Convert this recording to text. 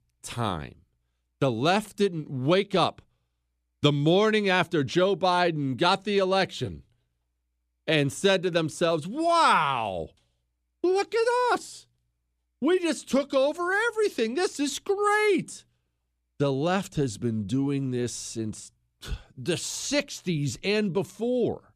time. The left didn't wake up the morning after Joe Biden got the election and said to themselves, Wow, look at us. We just took over everything. This is great. The left has been doing this since the 60s and before.